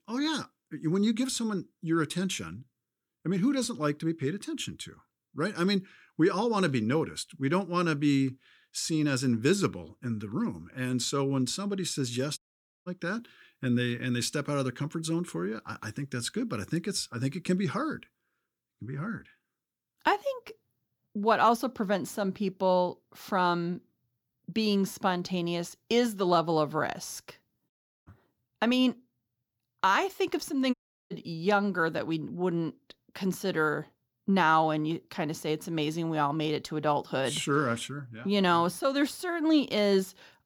oh yeah when you give someone your attention i mean who doesn't like to be paid attention to right i mean we all want to be noticed we don't want to be seen as invisible in the room and so when somebody says yes to like that and they and they step out of their comfort zone for you I, I think that's good but i think it's i think it can be hard it can be hard i think what also prevents some people from being spontaneous is the level of risk i mean i think of some things did younger that we wouldn't consider now and you kind of say it's amazing we all made it to adulthood sure sure yeah. you know so there certainly is